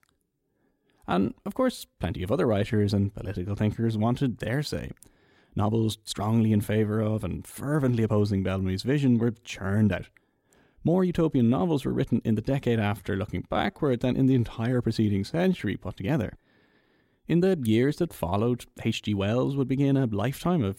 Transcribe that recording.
And, of course, plenty of other writers and political thinkers wanted their say. Novels strongly in favour of and fervently opposing Bellamy's vision were churned out. More utopian novels were written in the decade after looking backward than in the entire preceding century put together. In the years that followed, H.G. Wells would begin a lifetime of